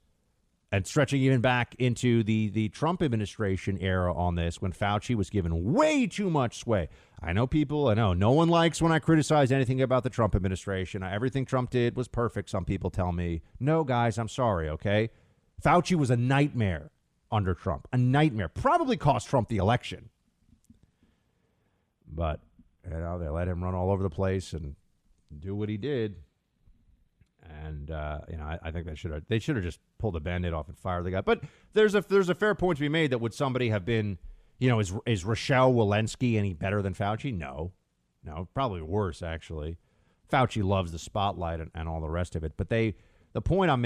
And stretching even back into the the Trump administration era on this, when Fauci was given way too much sway. I know people. I know no one likes when I criticize anything about the Trump administration. Everything Trump did was perfect. Some people tell me, "No, guys, I'm sorry." Okay, Fauci was a nightmare under Trump. A nightmare probably cost Trump the election. But you know, they let him run all over the place and do what he did. And, uh, you know, I, I think they should have they should have just pulled a bandit off and fired the guy. But there's a there's a fair point to be made that would somebody have been, you know, is, is Rochelle Walensky any better than Fauci? No, no, probably worse. Actually, Fauci loves the spotlight and, and all the rest of it. But they the point I'm